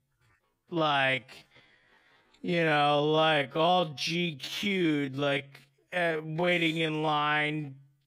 like, you know, like all GQ'd, like uh, waiting in line,